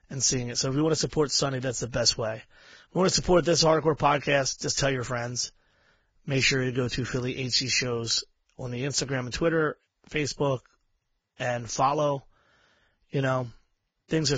and seeing it so if you want to support Sonny that's the best way Wanna support this hardcore podcast? Just tell your friends. Make sure you go to Philly HC shows on the Instagram and Twitter, Facebook, and follow. You know, things